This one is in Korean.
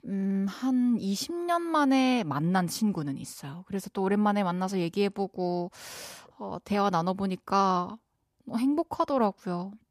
한 20년 만에 만난 친구는 있어요. 그래서 또 오랜만에 만나서 얘기해보고, 어, 대화 나눠보니까 행복하더라고요.